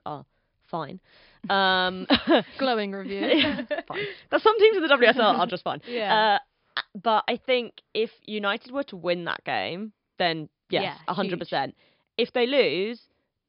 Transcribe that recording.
are. Fine. Um, Glowing review. That's some teams in the WSL are just fine. Yeah. Uh, but I think if United were to win that game, then yes, yeah, 100%. Huge. If they lose,